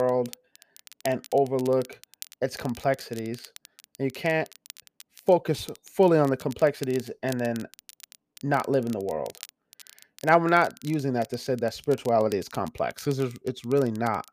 and overlook its complexities and you can't focus fully on the complexities and then not live in the world and i'm not using that to say that spirituality is complex because it's really not